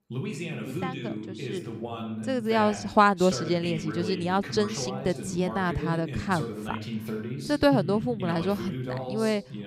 。第三个就是这个要花很多时间练习，就是你要真心的接纳他的看法。这对很多父母来说很难，因为